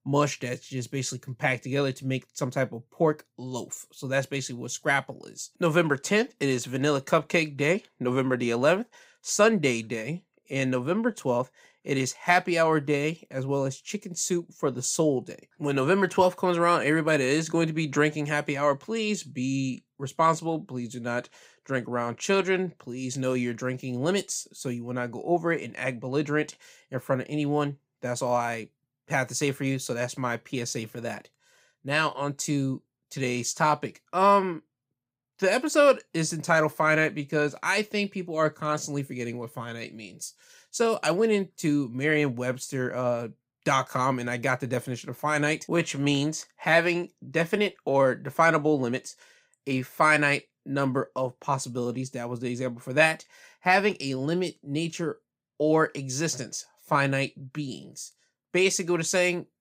mush that's just basically compacted together to make some type of pork loaf. So that's basically what scrapple is. November tenth, it is vanilla cupcake day. November the eleventh, Sunday day, and November twelfth, it is happy hour day as well as chicken soup for the soul day. When November twelfth comes around, everybody that is going to be drinking happy hour. Please be. Responsible, please do not drink around children. Please know your drinking limits so you will not go over it and act belligerent in front of anyone. That's all I have to say for you. So that's my PSA for that. Now, on to today's topic. Um, The episode is entitled Finite because I think people are constantly forgetting what finite means. So I went into Merriam-Webster.com uh, and I got the definition of finite, which means having definite or definable limits. A finite number of possibilities. That was the example for that. Having a limit, nature, or existence, finite beings. Basically, what it's saying